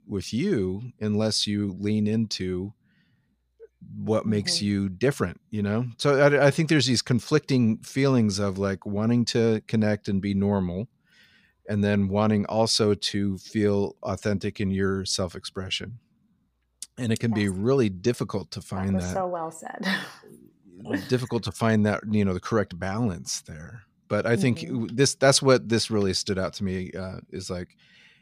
with you unless you lean into what makes mm-hmm. you different you know so I, I think there's these conflicting feelings of like wanting to connect and be normal and then wanting also to feel authentic in your self-expression and it can yes. be really difficult to find that, that so well said difficult to find that you know the correct balance there but i mm-hmm. think this that's what this really stood out to me uh, is like